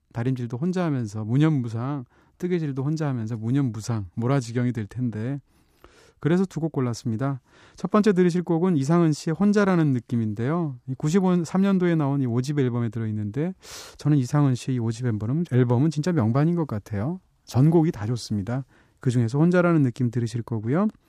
다림질도 혼자하면서 무념무상, 뜨개질도 혼자하면서 무념무상, 뭐라지경이될 텐데. 그래서 두곡 골랐습니다. 첫 번째 들으실 곡은 이상은 씨의 '혼자'라는 느낌인데요. 95년 3년도에 나온 이 오집 앨범에 들어있는데, 저는 이상은 씨이 오집 앨범은 앨범은 진짜 명반인것 같아요. 전곡이 다 좋습니다. 그중에서 '혼자'라는 느낌 들으실 거고요.